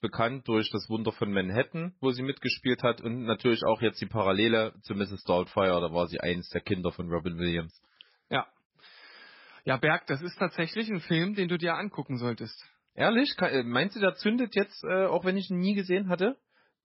bekannt durch das Wunder von Manhattan, wo sie mitgespielt hat und natürlich auch jetzt die Parallele zu Mrs. Doubtfire. Da war sie eines der Kinder von Robin Williams. Ja. Ja, Berg, das ist tatsächlich ein Film, den du dir angucken solltest. Ehrlich? Meinst du, der zündet jetzt, auch wenn ich ihn nie gesehen hatte?